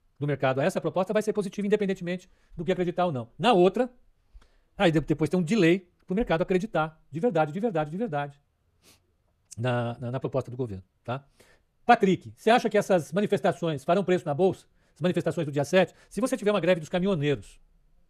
do mercado a essa proposta vai ser positiva, independentemente do que acreditar ou não. Na outra, aí depois tem um delay para o mercado acreditar. De verdade, de verdade, de verdade. Na, na, na proposta do governo. Tá? Patrick, você acha que essas manifestações farão preço na bolsa? As manifestações do dia 7? Se você tiver uma greve dos caminhoneiros.